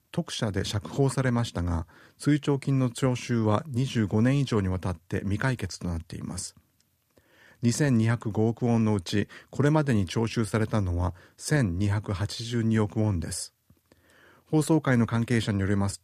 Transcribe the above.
特赦で釈放されましたが追徴金の徴収は25年以上にわたって未解決となっています2205億ウォンのうちこれまでに徴収されたのは1282億ウォンです放送会の関係者によります